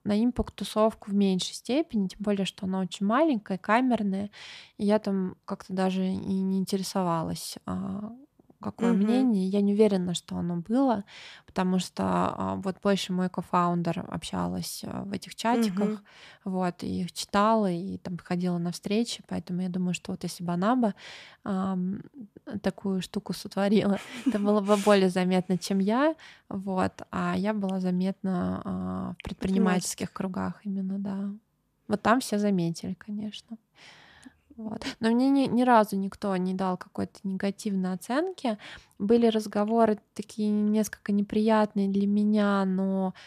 а, на импакт тусовку в меньшей степени, тем более, что она очень маленькая, камерная, и я там как-то даже и не интересовалась. А какое mm-hmm. мнение. Я не уверена, что оно было, потому что а, вот больше мой кофаундер общалась а, в этих чатиках, mm-hmm. вот, и их читала, и там ходила на встречи, поэтому я думаю, что вот если бы она бы а, такую штуку сотворила, mm-hmm. это было бы более заметно, чем я, вот, а я была заметна а, в предпринимательских mm-hmm. кругах, именно, да. Вот там все заметили, конечно. Вот. Но мне ни, ни разу никто не дал какой-то негативной оценки. Были разговоры такие несколько неприятные для меня, но